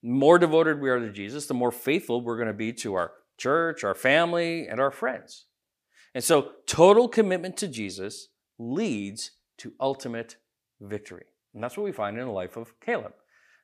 more devoted we are to Jesus, the more faithful we're going to be to our church, our family, and our friends. And so, total commitment to Jesus leads to ultimate victory. And that's what we find in the life of Caleb